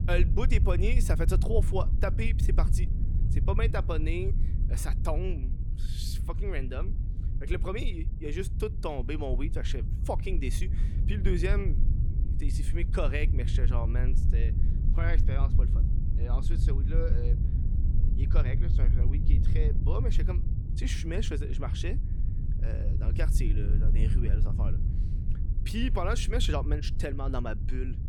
le bout des pogné, ça fait ça trois fois, tapé, puis c'est parti, c'est pas bien taponné, euh, ça tombe, c'est fucking random. Fait que le premier, il, il a juste tout tombé, mon weed. j'étais fucking déçu. Puis le deuxième, il, il s'est fumé correct, mais j'étais genre, man, c'était... Première expérience, pas le fun. Et ensuite, ce weed-là, euh, il est correct. Là. C'est un weed qui est très bas, mais j'étais comme... Tu sais, je fumais, je, faisais... je marchais euh, dans le quartier, là, dans les ruelles, ces affaires-là. Puis pendant que je fumais, j'étais genre, man, je suis tellement dans ma bulle.